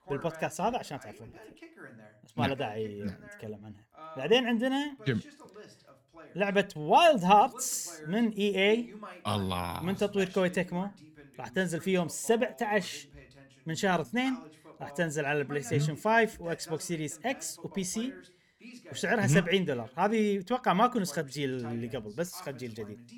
بالبودكاست هذا عشان تعرفون اكثر بس ما له داعي نعم. نتكلم عنها بعدين عندنا جيم. لعبة وايلد هارتس من اي اي الله من تطوير كوي تكمو راح تنزل في يوم 17 من شهر اثنين راح تنزل على البلاي ستيشن م- 5 واكس بوكس سيريس اكس وبي سي وسعرها 70 دولار هذه اتوقع ما نسخة جيل اللي قبل بس نسخة جيل جديد